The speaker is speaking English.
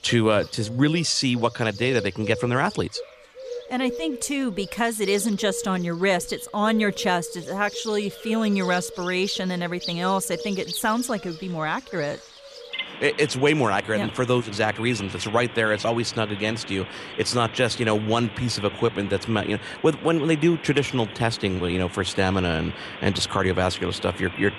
to, uh, to really see what kind of data they can get from their athletes. And I think, too, because it isn't just on your wrist, it's on your chest, it's actually feeling your respiration and everything else. I think it sounds like it would be more accurate. It's way more accurate, yeah. and for those exact reasons, it's right there, it's always snug against you. It's not just you know one piece of equipment that's you know with, when, when they do traditional testing you know for stamina and, and just cardiovascular stuff, you're, you're